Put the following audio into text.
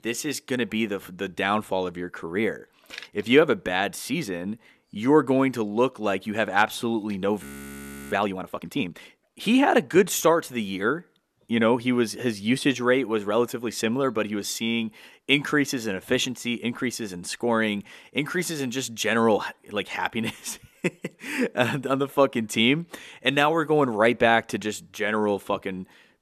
this is going to be the, the downfall of your career if you have a bad season you're going to look like you have absolutely no value on a fucking team he had a good start to the year you know he was his usage rate was relatively similar but he was seeing increases in efficiency increases in scoring increases in just general like happiness on the fucking team, and now we're going right back to just general fucking